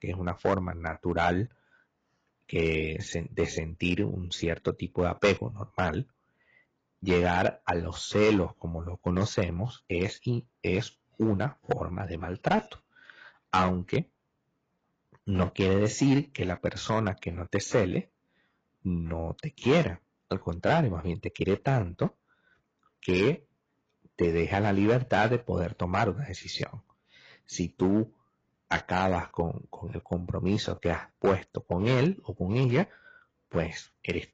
es una forma natural que de sentir un cierto tipo de apego normal llegar a los celos como lo conocemos es y in- es una forma de maltrato. Aunque no quiere decir que la persona que no te cele no te quiera. Al contrario, más bien te quiere tanto que te deja la libertad de poder tomar una decisión. Si tú acabas con, con el compromiso que has puesto con él o con ella, pues eres